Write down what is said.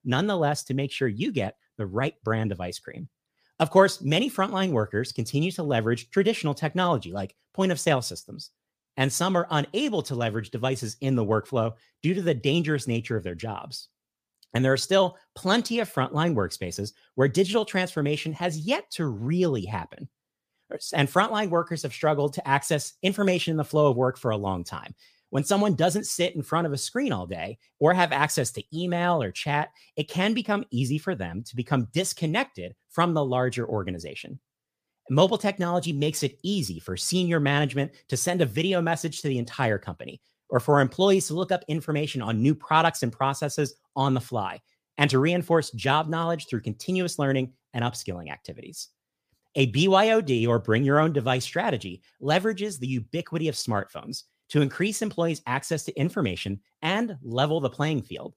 nonetheless to make sure you get the right brand of ice cream. Of course, many frontline workers continue to leverage traditional technology like point of sale systems. And some are unable to leverage devices in the workflow due to the dangerous nature of their jobs. And there are still plenty of frontline workspaces where digital transformation has yet to really happen. And frontline workers have struggled to access information in the flow of work for a long time. When someone doesn't sit in front of a screen all day or have access to email or chat, it can become easy for them to become disconnected from the larger organization. Mobile technology makes it easy for senior management to send a video message to the entire company or for employees to look up information on new products and processes on the fly and to reinforce job knowledge through continuous learning and upskilling activities. A BYOD or bring your own device strategy leverages the ubiquity of smartphones. To increase employees' access to information and level the playing field